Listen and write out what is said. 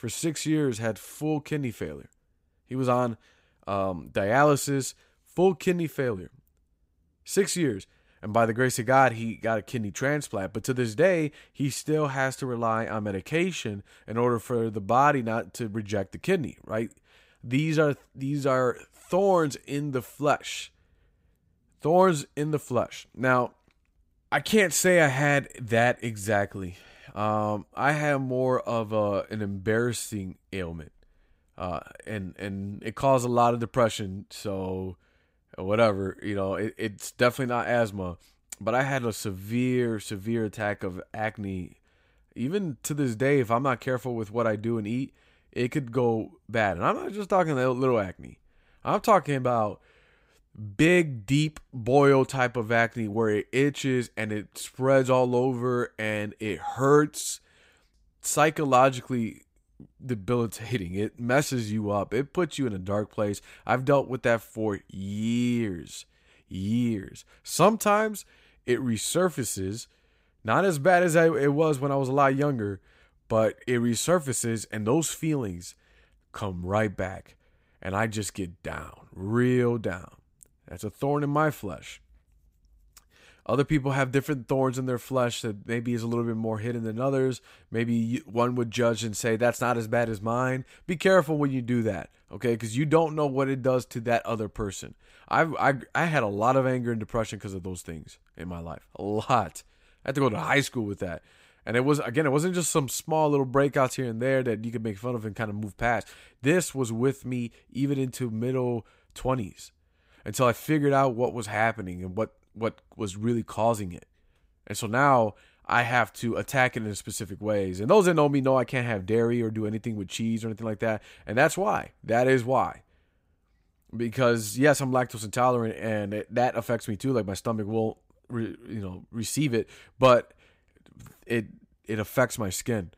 six years had full kidney failure he was on um, dialysis full kidney failure six years and by the grace of God, he got a kidney transplant. But to this day, he still has to rely on medication in order for the body not to reject the kidney, right? These are these are thorns in the flesh. Thorns in the flesh. Now, I can't say I had that exactly. Um, I have more of a an embarrassing ailment. Uh and and it caused a lot of depression, so or whatever you know, it, it's definitely not asthma, but I had a severe, severe attack of acne. Even to this day, if I'm not careful with what I do and eat, it could go bad. And I'm not just talking a little acne, I'm talking about big, deep boil type of acne where it itches and it spreads all over and it hurts psychologically. Debilitating. It messes you up. It puts you in a dark place. I've dealt with that for years. Years. Sometimes it resurfaces, not as bad as I, it was when I was a lot younger, but it resurfaces and those feelings come right back. And I just get down, real down. That's a thorn in my flesh. Other people have different thorns in their flesh that maybe is a little bit more hidden than others. Maybe one would judge and say that's not as bad as mine. Be careful when you do that, okay? Because you don't know what it does to that other person. I I I had a lot of anger and depression because of those things in my life. A lot. I had to go to high school with that, and it was again, it wasn't just some small little breakouts here and there that you could make fun of and kind of move past. This was with me even into middle twenties until I figured out what was happening and what. What was really causing it, and so now I have to attack it in specific ways. And those that know me know I can't have dairy or do anything with cheese or anything like that. And that's why. That is why. Because yes, I'm lactose intolerant, and it, that affects me too. Like my stomach will, re, you know, receive it, but it it affects my skin,